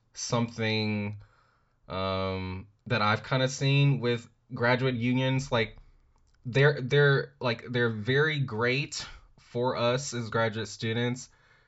something um, that I've kind of seen with graduate unions like they're they're like they're very great for us as graduate students